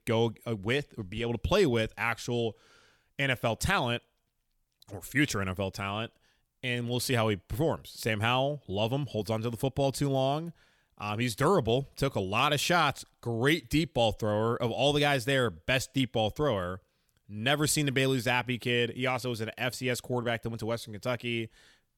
go with or be able to play with actual NFL talent or future NFL talent. And we'll see how he performs. Sam Howell, love him. Holds on to the football too long. Um, he's durable. Took a lot of shots. Great deep ball thrower. Of all the guys there, best deep ball thrower. Never seen the Bailey Zappi kid. He also was an FCS quarterback that went to Western Kentucky.